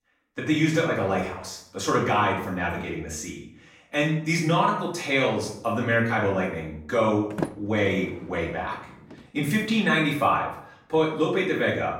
that they used it like a lighthouse, a sort of guide for navigating the sea. And these nautical tales of the Maracaibo lightning go. Way, way back. In 1595, poet Lope de Vega